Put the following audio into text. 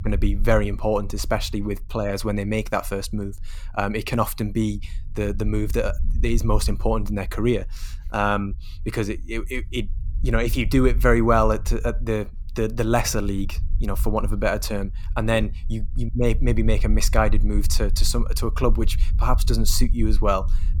going to be very important especially with players when they make that first move um, it can often be the, the move that is most important in their career um, because it, it, it, it you know, if you do it very well at at the the, the lesser league. You know, for want of a better term, and then you, you may maybe make a misguided move to to some to a club which perhaps doesn't suit you as well.